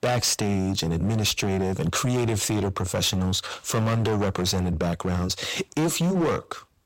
backstage and administrative and creative theater professionals from underrepresented backgrounds. If you work